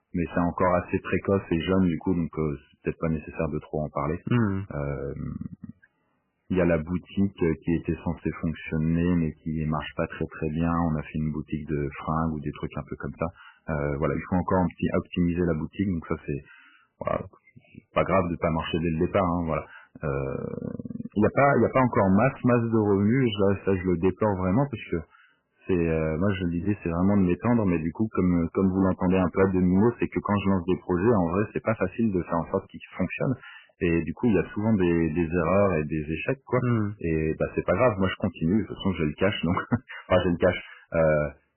mais c'est encore assez précoce et jeune, du coup, donc euh, c'est peut-être pas nécessaire de trop en parler. Il mmh. euh, y a la boutique qui était censée fonctionner, mais qui marche pas très, très bien. On a fait une boutique de fringues ou des trucs un peu comme ça. Euh, voilà, il faut encore optimiser la boutique, donc ça, c'est, voilà, c'est pas grave de ne pas marcher dès le départ. Hein, voilà. Il euh, n'y a, a pas encore masse, masse de revenus, Là je, ça je le déplore vraiment parce que. C'est, euh, moi l'idée c'est vraiment de m'étendre mais du coup comme, comme vous l'entendez un peu à demi-mot c'est que quand je lance des projets en vrai c'est pas facile de faire en sorte qu'ils fonctionnent et du coup il y a souvent des, des erreurs et des échecs quoi mmh. et bah c'est pas grave moi je continue de toute façon je le cache donc... enfin je le cache euh,